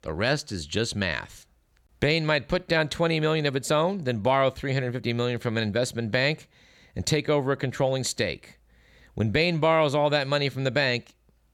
the rest is just math. Bain might put down twenty million of its own, then borrow three hundred and fifty million from an investment bank and take over a controlling stake. When Bain borrows all that money from the bank,